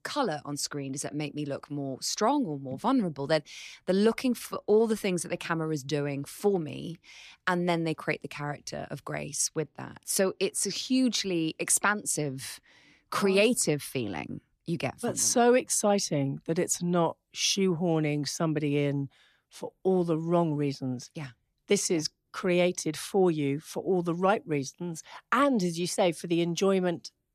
color on screen? Does that make me look more strong or more vulnerable? They're, they're looking for all the things that the camera is doing for me, and then they create the character of Grace with that. So it's a hugely expansive, creative oh. feeling you get. But so exciting that it's not shoehorning somebody in for all the wrong reasons. Yeah. This yeah. is created for you for all the right reasons and as you say for the enjoyment